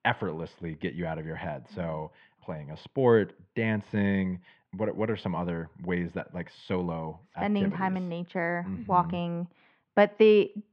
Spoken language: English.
effortlessly get you out of your head. So playing a sport, dancing. What what are some other ways that like solo spending activities. time in nature, mm-hmm. walking. But the